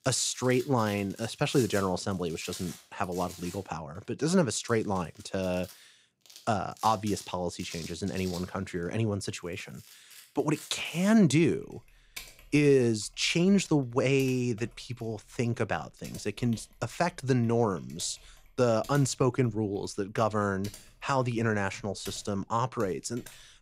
a straight line, especially the General Assembly, which doesn't have a lot of legal power, but doesn't have a straight line to uh, obvious policy changes in any one country or any one situation. But what it can do. Is change the way that people think about things. It can affect the norms, the unspoken rules that govern how the international system operates. And